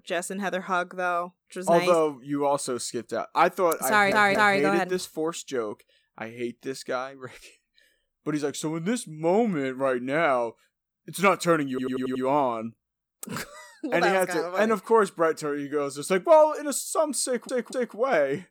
Jess and Heather hug though which is although nice. you also skipped out i thought Sorry, i hated go ahead. this forced joke i hate this guy Rick. but he's like so in this moment right now it's not turning you on Well, and he had to, of and of course Brett Tori goes just like, well, in a some sick way,